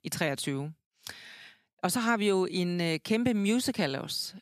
i 23. Og så har vi jo en uh, kæmpe musical også, uh,